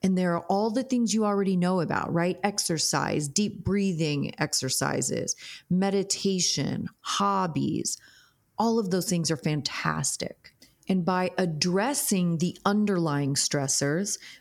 And there are all the things you already know about, right? Exercise, deep breathing exercises, meditation, hobbies, all of those things are fantastic. And by addressing the underlying stressors,